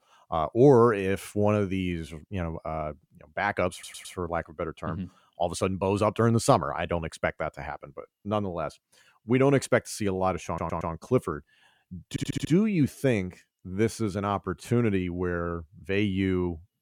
Uh, or if one of these, you know, uh, you know, backups, for lack of a better term, mm-hmm. all of a sudden bows up during the summer, I don't expect that to happen. But nonetheless, we don't expect to see a lot of Sean Clifford. Do you think this is an opportunity where Vayu,